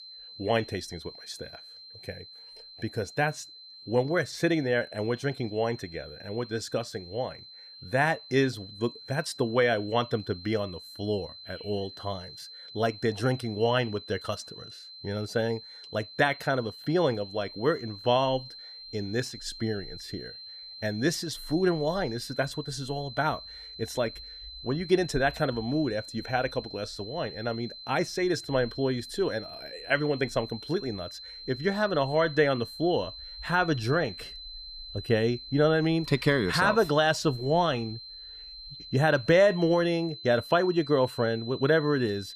wine tastings with my staff okay because that's when we're sitting there and we're drinking wine together and we're discussing wine that is the, that's the way i want them to be on the floor at all times like they're drinking wine with their customers you know what i'm saying like that kind of a feeling of like we're involved in this experience here and this is food and wine this is that's what this is all about it's like when you get into that kind of a mood after you've had a couple glasses of wine, and I mean, I say this to my employees too, and I, everyone thinks I'm completely nuts. If you're having a hard day on the floor, have a drink, okay? You know what I mean? Take care of yourself. Have a glass of wine. You had a bad morning, you had a fight with your girlfriend, whatever it is,